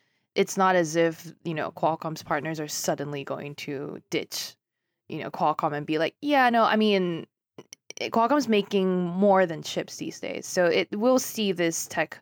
it's not as if you know qualcomm's partners are suddenly going to ditch you know, Qualcomm and be like, yeah, no, I mean, Qualcomm's making more than chips these days. So it will see this tech